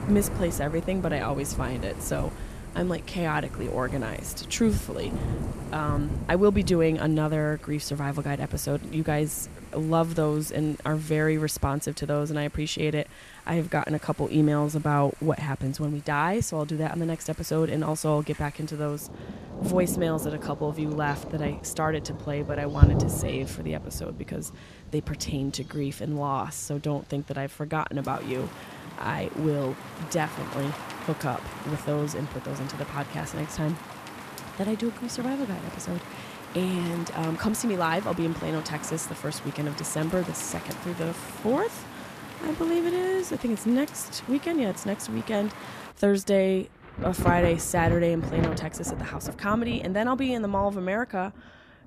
misplace everything but i always find it so i'm like chaotically organized truthfully um, i will be doing another grief survival guide episode you guys love those and are very responsive to those and i appreciate it i have gotten a couple emails about what happens when we die so i'll do that on the next episode and also i'll get back into those voicemails that a couple of you left that I started to play, but I wanted to save for the episode because they pertain to grief and loss. So don't think that I've forgotten about you. I will definitely hook up with those and put those into the podcast next time that I do a grief survival guide episode. And um come see me live. I'll be in Plano, Texas, the first weekend of December, the second through the fourth, I believe it is. I think it's next weekend. Yeah, it's next weekend, Thursday a Friday, Saturday in Plano, Texas, at the House of Comedy. And then I'll be in the Mall of America